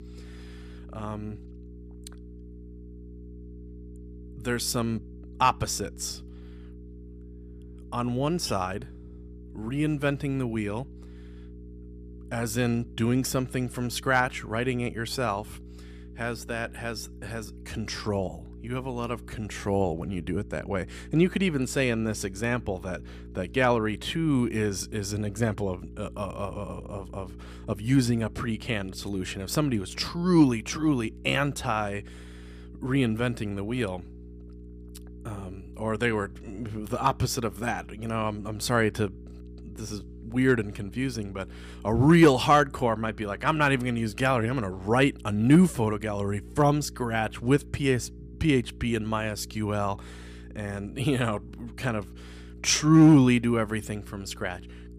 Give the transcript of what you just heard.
Um, there's some opposites. On one side, reinventing the wheel, as in doing something from scratch, writing it yourself, has that has has control. You have a lot of control when you do it that way. And you could even say in this example that that gallery two is is an example of uh, uh, uh, of, of of using a pre-canned solution. If somebody was truly truly anti reinventing the wheel. Um, or they were the opposite of that you know I'm, I'm sorry to this is weird and confusing but a real hardcore might be like i'm not even going to use gallery i'm going to write a new photo gallery from scratch with PS, php and mysql and you know kind of truly do everything from scratch